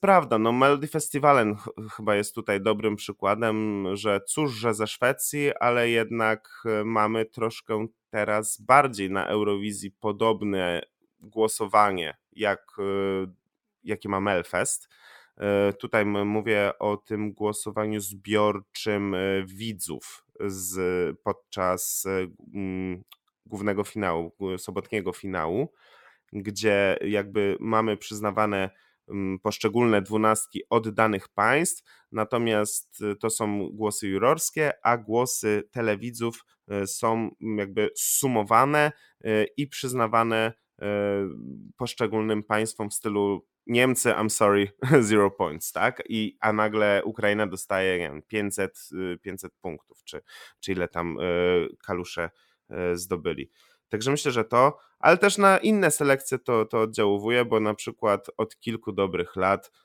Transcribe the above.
No, Melty Festivalen chyba jest tutaj dobrym przykładem, że cóż, że ze Szwecji, ale jednak mamy troszkę teraz bardziej na Eurowizji podobne głosowanie, jak, jakie ma Melfest. Tutaj mówię o tym głosowaniu zbiorczym widzów z, podczas głównego finału, sobotniego finału, gdzie jakby mamy przyznawane Poszczególne dwunastki od danych państw, natomiast to są głosy jurorskie, a głosy telewidzów są jakby sumowane i przyznawane poszczególnym państwom w stylu Niemcy, I'm sorry, zero points, tak. I, a nagle Ukraina dostaje nie wiem, 500, 500 punktów, czy, czy ile tam kalusze zdobyli. Także myślę, że to, ale też na inne selekcje to, to oddziałuje, bo na przykład od kilku dobrych lat